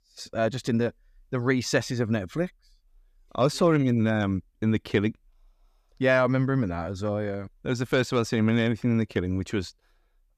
uh, just in the the recesses of netflix i saw him in um in the killing yeah i remember him in that as well yeah That was the first time i've seen him in anything in the killing which was